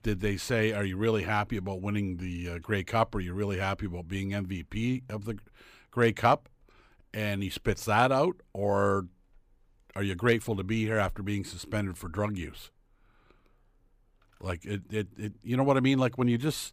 Did they say, "Are you really happy about winning the uh, Grey Cup? Are you really happy about being MVP of the g- Grey Cup?" And he spits that out. Or are you grateful to be here after being suspended for drug use? Like it, it, it. You know what I mean. Like when you just